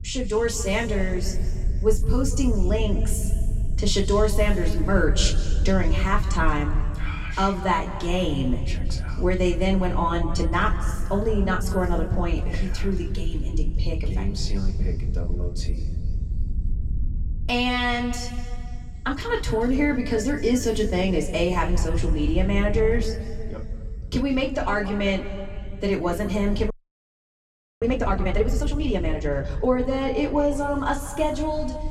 Shador Sanders was posting links to Shador Sanders' merch. During halftime Gosh. of that game Checks out. where they then went on to not only not score another point, but yeah. he threw the game ending pick Game's of that. the game ceiling pick in double OT. And I'm kind of torn here because there is such a thing as A having social media managers. Yep. Can we make the argument that it wasn't him? Can we make the argument that it was a social media manager or that it was um a scheduled